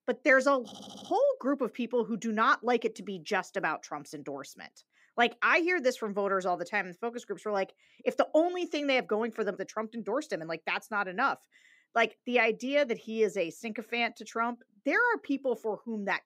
but there's a whole group of people who do not like it to be just about Trump's endorsement. Like, I hear this from voters all the time. The focus groups were like, if the only thing they have going for them that Trump endorsed him, and like that's not enough. Like the idea that he is a sycophant to Trump, there are people for whom that